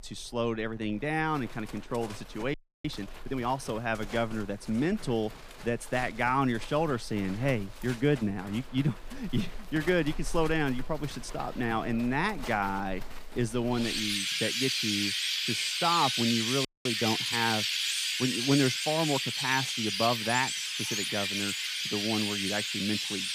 to slow everything down and kind of control the situation, but then we also have a governor that's mental. That's that guy on your shoulder saying, "Hey, you're good now. You you don't you're good. You can slow down. You probably should stop now." And that guy is the one that you that gets you to stop when you really don't have when when there's far more capacity above that specific governor to the one where you'd actually mentally